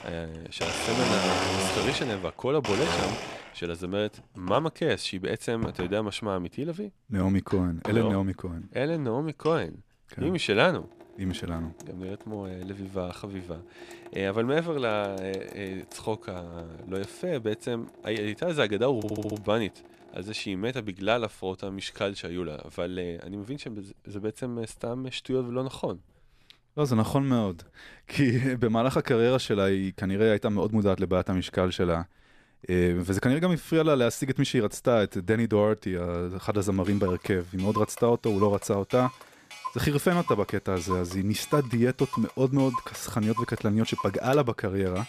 Uh, שהסמל המסחרי שלהם והקול הבולט שם של הזמרת ממאקס שהיא בעצם אתה יודע מה שמה אמיתי לביא? נעמי כהן, אלן נעמי אל... כהן. אלן נעמי כהן, כן. היא משלנו. היא משלנו. גם נראית כמו uh, לביבה חביבה. Uh, אבל מעבר לצחוק הלא יפה בעצם הייתה איזו אגדה אורבנית על זה שהיא מתה בגלל הפרעות המשקל שהיו לה, אבל uh, אני מבין שזה בעצם סתם שטויות ולא נכון. לא, זה נכון מאוד, כי במהלך הקריירה שלה היא כנראה הייתה מאוד מודעת לבעיית המשקל שלה, וזה כנראה גם הפריע לה להשיג את מי שהיא רצתה, את דני דוארטי, אחד הזמרים בהרכב, היא מאוד רצתה אותו, הוא לא רצה אותה, זה חירפן אותה בקטע הזה, אז היא ניסתה דיאטות מאוד מאוד קסחניות וקטלניות שפגעה לה בקריירה,